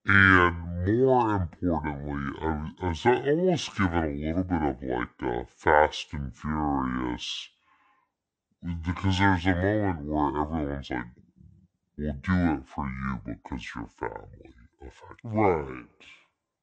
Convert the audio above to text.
And more importantly, I was, I was almost given a little bit of like a Fast and Furious because there's a moment where everyone's like, "We'll do it for you because your family affects." Right.